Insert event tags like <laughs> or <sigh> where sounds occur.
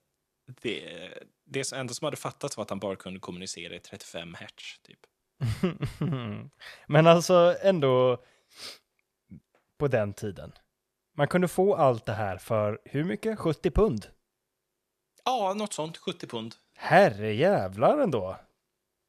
det enda som, som hade fattats var att han bara kunde kommunicera i 35 hertz. Typ. <laughs> Men alltså, ändå... På den tiden. Man kunde få allt det här för hur mycket? 70 pund? Ja, något sånt. 70 pund. Herrejävlar ändå.